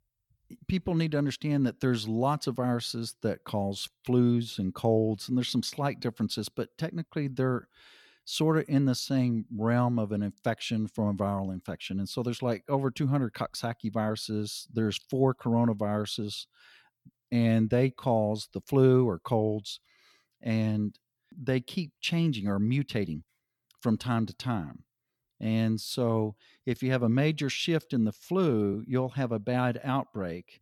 people need to understand that there's lots of viruses that cause flus and colds and there's some slight differences but technically they're sort of in the same realm of an infection from a viral infection and so there's like over 200 coxsackie viruses there's four coronaviruses and they cause the flu or colds and they keep changing or mutating from time to time and so if you have a major shift in the flu you'll have a bad outbreak